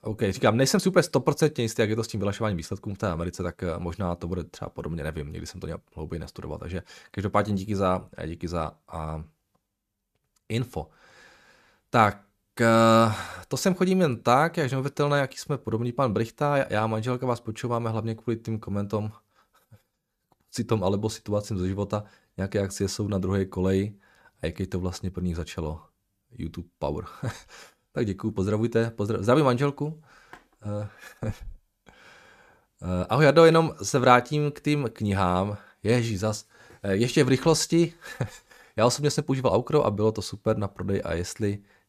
OK, říkám, nejsem si úplně 100% jistý, jak je to s tím vylašováním výsledků v té Americe, tak možná to bude třeba podobně, nevím, někdy jsem to nějak hlouběji nestudoval. Takže každopádně díky za, díky za uh, info. Tak. Tak to sem chodím jen tak, jak ženovitelné, jaký jsme podobný, pan Brichta, já, já manželka vás počúváme hlavně kvůli tým komentom, citom alebo situacím ze života, nějaké akcie jsou na druhé koleji a jaký to vlastně první začalo YouTube power. tak děkuji, pozdravujte, pozdrav... zdravím manželku. Ahoj, já jenom se vrátím k tým knihám, ježí zas, ještě v rychlosti, já osobně jsem používal Aukro a bylo to super na prodej a jestli